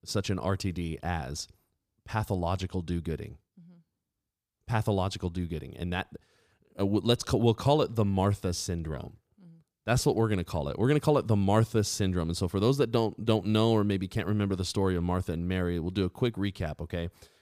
such an rtd as pathological do-gooding mm-hmm. pathological do-gooding and that uh, we'll, let's call, we'll call it the martha syndrome mm-hmm. that's what we're going to call it we're going to call it the martha syndrome and so for those that don't don't know or maybe can't remember the story of martha and mary we'll do a quick recap okay